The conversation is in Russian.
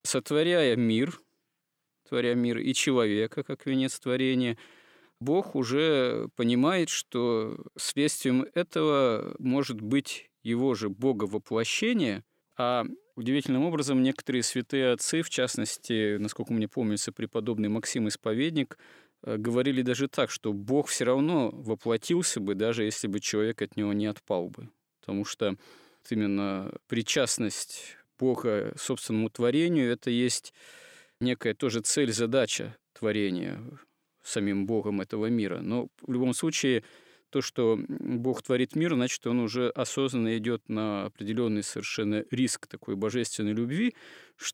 сотворяя мир творя мир и человека как венец творения бог уже понимает что следствием этого может быть его же бога воплощение а Удивительным образом некоторые святые отцы, в частности, насколько мне помнится, преподобный Максим Исповедник, говорили даже так, что Бог все равно воплотился бы, даже если бы человек от него не отпал бы. Потому что именно причастность Бога собственному творению – это есть некая тоже цель, задача творения самим Богом этого мира. Но в любом случае, то, что Бог творит мир, значит, он уже осознанно идет на определенный совершенно риск такой божественной любви,